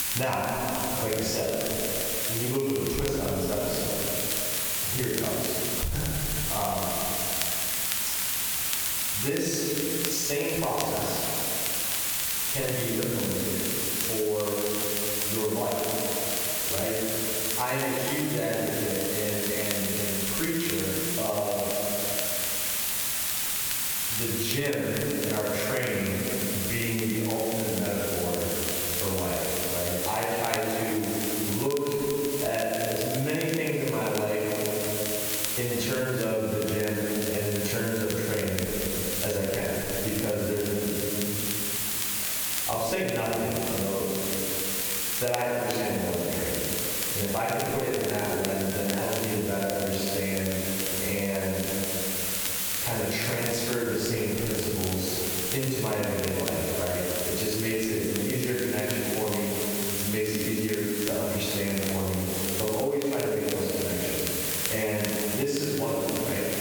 Now, like I said, there's gonna be a little bit of a twist on this episode, and here it comes. this same process can be implemented for your life, right? I am a huge advocate and and and preacher of the gym and our training being the ultimate metaphor for life, right? I try to look at as many things in my life in terms of the gym and in terms of training. As I can, because there's, I'll say nothing, you know, that I understand more than training. And if I can put it in that lens, then it helps me to better understand and kind of transfer the same principles into my everyday life, right? It just makes it. It's an easier connection for me. It makes it easier to understand for me. So I'm always trying to make those connections, and this is one of them, right?